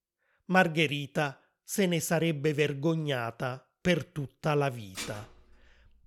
Margherita se ne sarebbe vergognata per tutta la vita.